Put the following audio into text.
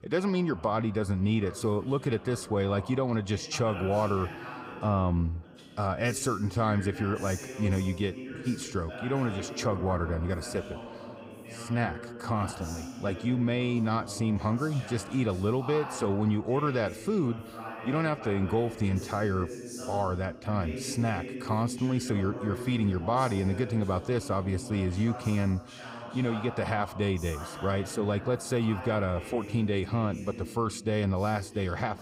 It doesn't mean your body doesn't need it. So look at it this way: like you don't want to just chug water um uh, at certain times if you're like you know, you get heat stroke, you don't want to just chug water down, you gotta sip it. snack constantly. like you may not seem hungry, just eat a little bit. So when you order that food, you don't have to engulf the entire bar that time. snack constantly, so you're you're feeding your body. And the good thing about this obviously is you can, you know you get the half day days right so like let's say you've got a 14 day hunt but the first day and the last day are half